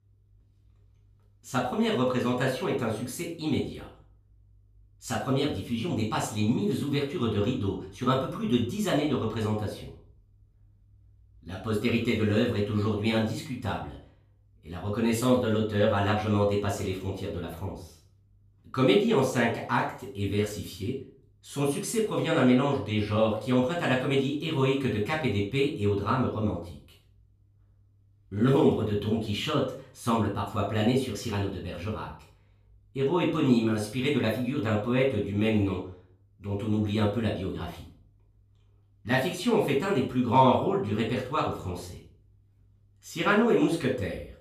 Sa première représentation est un succès immédiat. Sa première diffusion dépasse les mille ouvertures de rideaux sur un peu plus de dix années de représentation. La postérité de l'œuvre est aujourd'hui indiscutable et la reconnaissance de l'auteur a largement dépassé les frontières de la France. Comédie en cinq actes et versifiée, son succès provient d'un mélange des genres qui emprunte à la comédie héroïque de Cap et d'Épée et au drame romantique. L'ombre de Don Quichotte semble parfois planer sur Cyrano de Bergerac, héros éponyme inspiré de la figure d'un poète du même nom, dont on oublie un peu la biographie. La fiction en fait un des plus grands rôles du répertoire français. Cyrano est mousquetaire,